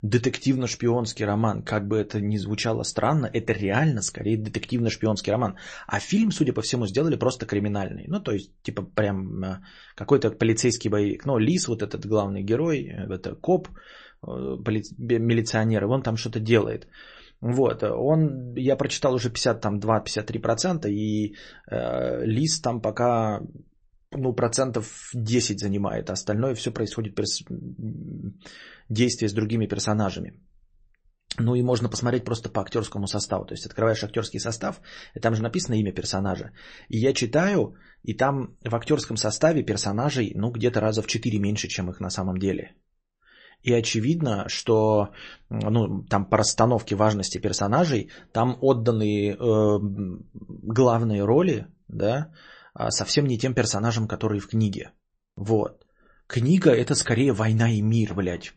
детективно-шпионский роман. Как бы это ни звучало странно, это реально скорее детективно-шпионский роман. А фильм, судя по всему, сделали просто криминальный. Ну, то есть, типа, прям какой-то полицейский боевик. Но лис вот этот главный герой, это коп, милиционер, и он там что-то делает. Вот, он. Я прочитал уже 52 53 и э, лис там пока. Ну, процентов 10 занимает, а остальное все происходит перс... в с другими персонажами. Ну, и можно посмотреть просто по актерскому составу. То есть открываешь актерский состав, и там же написано имя персонажа. И я читаю, и там в актерском составе персонажей, ну, где-то раза в 4 меньше, чем их на самом деле. И очевидно, что, ну, там по расстановке важности персонажей, там отданы э, главные роли, да совсем не тем персонажем, который в книге. Вот. Книга это скорее война и мир, блядь,